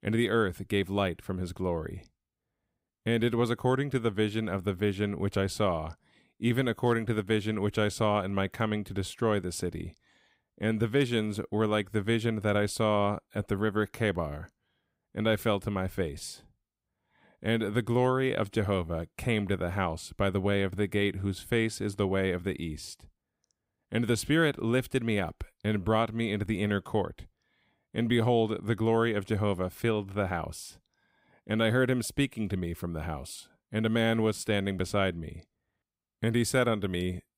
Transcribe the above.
and the earth gave light from his glory. And it was according to the vision of the vision which I saw, even according to the vision which I saw in my coming to destroy the city, and the visions were like the vision that I saw at the river Kabar, and I fell to my face. And the glory of Jehovah came to the house by the way of the gate whose face is the way of the east. And the Spirit lifted me up, and brought me into the inner court. And behold, the glory of Jehovah filled the house. And I heard him speaking to me from the house, and a man was standing beside me. And he said unto me,